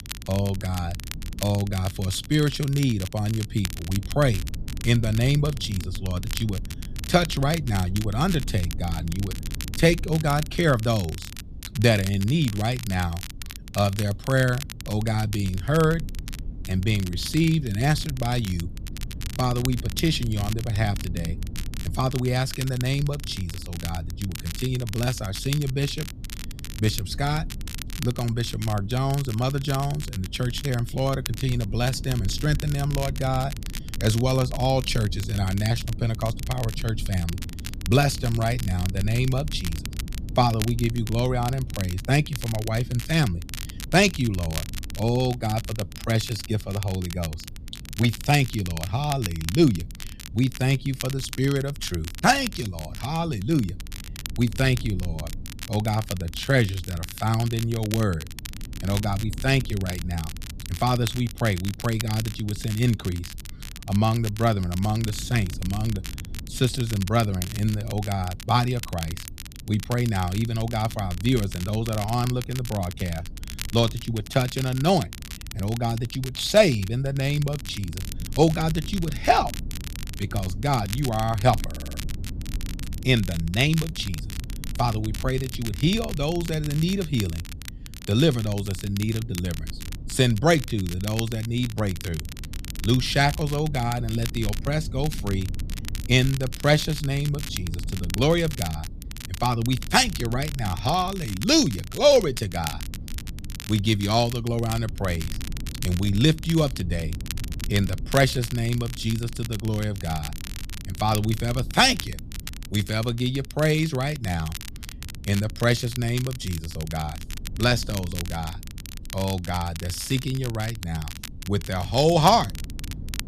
Oh God, oh God, for a spiritual need upon your people. We pray in the name of Jesus, Lord, that you would. Touch right now, you would undertake, God, and you would take, oh God, care of those that are in need right now of their prayer, oh God, being heard and being received and answered by you. Father, we petition you on their behalf today. And Father, we ask in the name of Jesus, oh God, that you would continue to bless our senior bishop, Bishop Scott. Look on Bishop Mark Jones and Mother Jones and the church there in Florida. Continue to bless them and strengthen them, Lord God as well as all churches in our National Pentecostal Power Church family. Bless them right now in the name of Jesus. Father, we give you glory, honor, and praise. Thank you for my wife and family. Thank you, Lord. Oh, God, for the precious gift of the Holy Ghost. We thank you, Lord. Hallelujah. We thank you for the spirit of truth. Thank you, Lord. Hallelujah. We thank you, Lord. Oh, God, for the treasures that are found in your word. And, oh, God, we thank you right now. And, Fathers, we pray. We pray, God, that you would send increase among the brethren among the saints among the sisters and brethren in the oh god body of christ we pray now even oh god for our viewers and those that are on looking the broadcast lord that you would touch and anoint and oh god that you would save in the name of jesus oh god that you would help because god you are our helper in the name of jesus father we pray that you would heal those that are in need of healing deliver those that's in need of deliverance send breakthrough to those that need breakthrough Loose shackles, oh God, and let the oppressed go free in the precious name of Jesus to the glory of God. And Father, we thank you right now. Hallelujah. Glory to God. We give you all the glory and the praise. And we lift you up today in the precious name of Jesus to the glory of God. And Father, we forever thank you. We forever give you praise right now in the precious name of Jesus, oh God. Bless those, oh God. Oh God, they're seeking you right now with their whole heart.